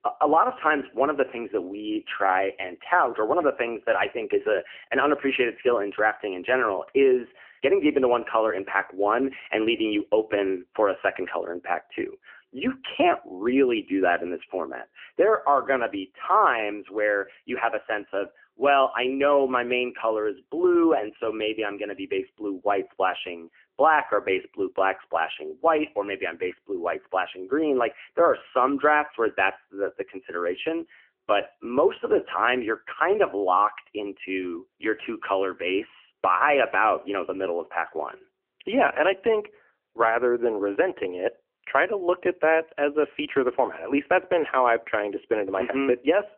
a lot of times one of the things that we try and tout, or one of the things that I think is a, an unappreciated skill in drafting in general, is getting deep into one color in pack one and leaving you open for a second color in pack two. You can't really do that in this format. There are gonna be times where you have a sense of well, I know my main color is blue and so maybe i'm gonna be base blue white splashing black or base blue black splashing white or maybe i'm base blue white splashing green like there are some drafts where that's the the consideration but most of the time you're kind of locked into your two color base by about you know the middle of pack one yeah and i think rather than resenting it try to look at that as a feature of the format at least that's been how i've trying to spin into my mm-hmm. head but yes